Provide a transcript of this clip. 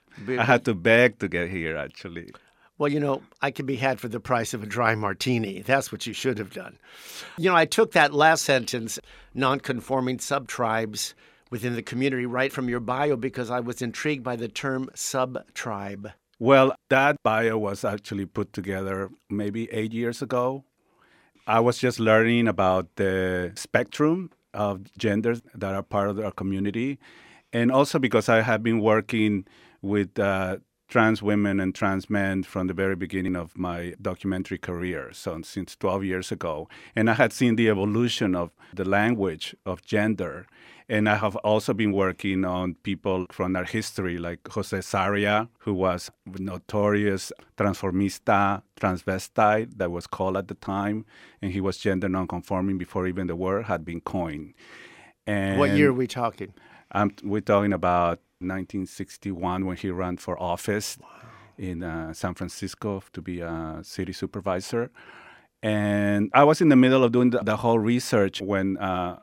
Baby. I had to beg to get here, actually well you know i can be had for the price of a dry martini that's what you should have done you know i took that last sentence non-conforming sub-tribes within the community right from your bio because i was intrigued by the term sub-tribe well that bio was actually put together maybe eight years ago i was just learning about the spectrum of genders that are part of our community and also because i have been working with uh, Trans women and trans men from the very beginning of my documentary career. So since twelve years ago, and I had seen the evolution of the language of gender, and I have also been working on people from our history, like Jose Saria, who was a notorious transformista, transvestite, that was called at the time, and he was gender nonconforming before even the word had been coined. And what year are we talking? Um, we're talking about 1961 when he ran for office wow. in uh, San Francisco to be a city supervisor. And I was in the middle of doing the, the whole research when uh,